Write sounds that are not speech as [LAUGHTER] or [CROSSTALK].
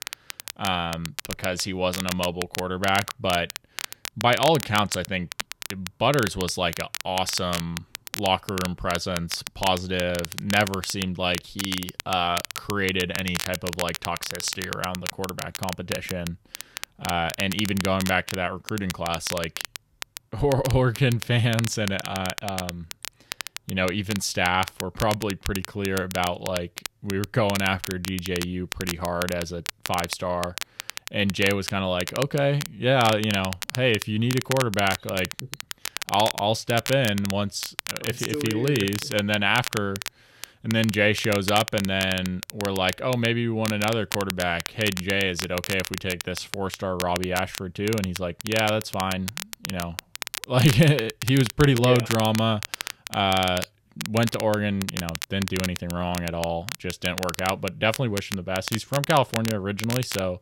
um because he wasn't a mobile quarterback but by all accounts I think Butters was like a awesome locker room presence positive never seemed like he uh created any type of like toxicity around the quarterback competition uh and even going back to that recruiting class like Oregon fans and uh, um, you know even staff were probably pretty clear about like we were going after DJU pretty hard as a five star and Jay was kind of like okay yeah you know hey if you need a quarterback like I'll, I'll step in once if, if he weird. leaves and then after and then jay shows up and then we're like oh maybe we want another quarterback hey jay is it okay if we take this four-star robbie ashford too and he's like yeah that's fine you know like [LAUGHS] he was pretty low yeah. drama uh went to oregon you know didn't do anything wrong at all just didn't work out but definitely wish him the best he's from california originally so uh